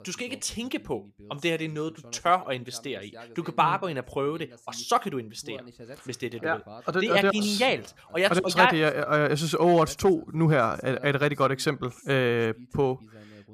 du skal ikke tænke på, om det her det er noget du tør at investere i. Du kan bare mm. gå ind og prøve det, og så kan du investere. Hvis det er genialt, og jeg og tror, det er også jeg... og Jeg synes Overwatch 2 nu her er et, er et rigtig godt eksempel øh, på,